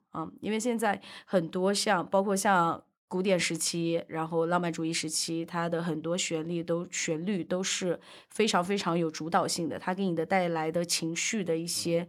啊。因为现在很多像包括像。古典时期，然后浪漫主义时期，它的很多旋律都旋律都是非常非常有主导性的，它给你的带来的情绪的一些